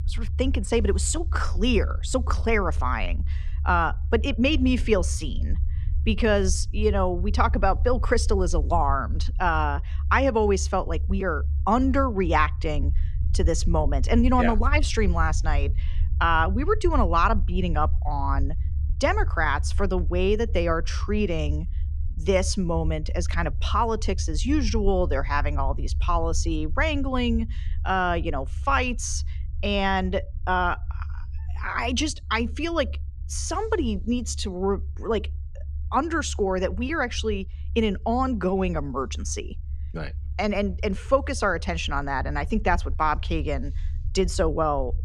sort of think and say, but it was so clear, so clarifying. Uh, but it made me feel seen because you know we talk about bill crystal is alarmed uh, i have always felt like we are underreacting to this moment and you know yeah. on the live stream last night uh, we were doing a lot of beating up on democrats for the way that they are treating this moment as kind of politics as usual they're having all these policy wrangling uh, you know fights and uh, i just i feel like somebody needs to re- like underscore that we are actually in an ongoing emergency right and and and focus our attention on that. And I think that's what Bob Kagan did so well